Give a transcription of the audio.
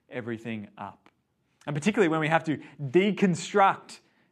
everything up? And particularly when we have to deconstruct